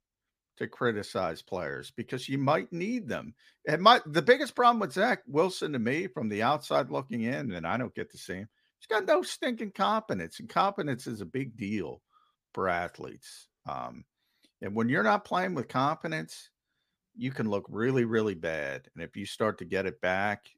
to criticize players because you might need them and my the biggest problem with zach wilson to me from the outside looking in and i don't get to see him he's got no stinking confidence and confidence is a big deal for athletes um, and when you're not playing with confidence you can look really really bad and if you start to get it back